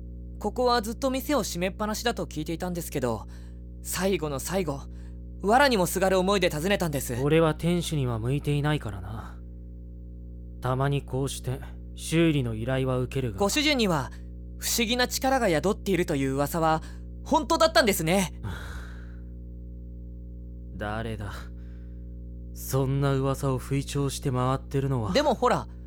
ここはずっと店を閉めっぱなしだと聞いていたんですけど最後の最後藁にもすがる思いで尋ねたんです。俺は店主には向いていないからな。たまにこうして修理の依頼は受けるが。ご主人には不思議な力が宿っているという噂は本当だったんですね。誰だ。そんな噂を吹聴して回ってるのは。でもほら